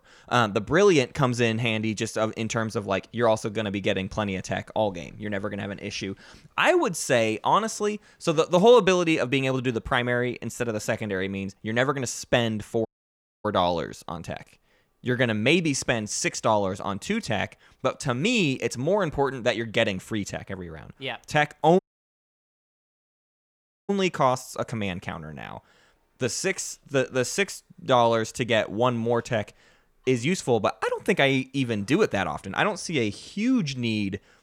Uh, the brilliant comes in handy just of, in terms of like you're also going to be getting plenty of tech all game. You're never going to have an issue. I would say honestly, so the, the whole ability of being able to do the primary instead of the secondary means you're never going to spend four dollars on tech. You're going to maybe spend six dollars on two tech, but to me, it's more important that you're getting free tech every round. Yeah, tech only costs a command counter now. The six, the the six dollars to get one more tech. Is useful, but I don't think I even do it that often. I don't see a huge need